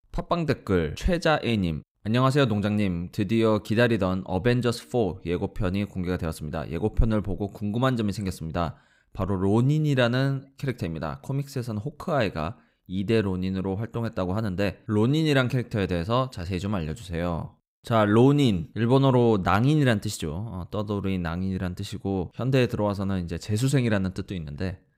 팝방 댓글 최자애 님. 안녕하세요, 농장 님. 드디어 기다리던 어벤져스 4 예고편이 공개가 되었습니다. 예고편을 보고 궁금한 점이 생겼습니다. 바로 론인이라는 캐릭터입니다. 코믹스에서는 호크아이가 2대 론인으로 활동했다고 하는데 론인이란 캐릭터에 대해서 자세히 좀 알려 주세요. 자, 로닌 일본어로 낭인이라는 뜻이죠. 어, 떠돌이 낭인이라는 뜻이고 현대에 들어와서는 이제 재수생이라는 뜻도 있는데